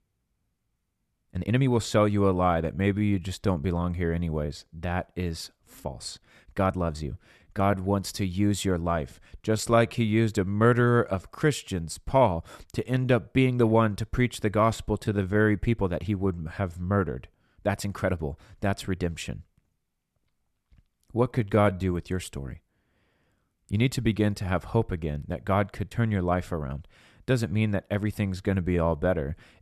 And the enemy will sell you a lie that maybe you just don't belong here, anyways. That is false. God loves you. God wants to use your life just like he used a murderer of Christians Paul to end up being the one to preach the gospel to the very people that he would have murdered that's incredible that's redemption what could god do with your story you need to begin to have hope again that god could turn your life around it doesn't mean that everything's going to be all better